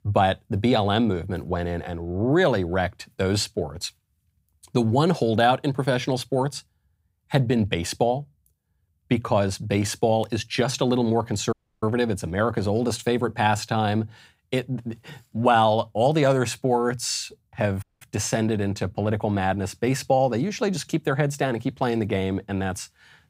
but the BLM movement went in and really wrecked those sports. The one holdout in professional sports had been baseball. Because baseball is just a little more conservative. It's America's oldest favorite pastime. It, while all the other sports have descended into political madness, baseball, they usually just keep their heads down and keep playing the game, and that's